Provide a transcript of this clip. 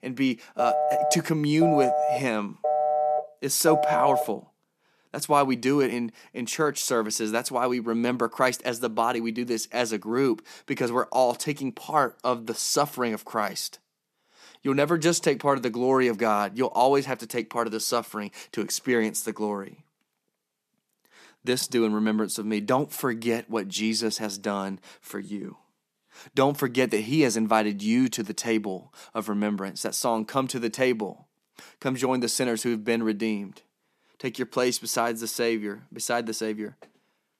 and be uh, to commune with him is so powerful that's why we do it in in church services that's why we remember christ as the body we do this as a group because we're all taking part of the suffering of christ You'll never just take part of the glory of God, you'll always have to take part of the suffering to experience the glory. This do in remembrance of me. Don't forget what Jesus has done for you. Don't forget that he has invited you to the table of remembrance. That song come to the table, come join the sinners who have been redeemed. Take your place beside the Savior, beside the Savior.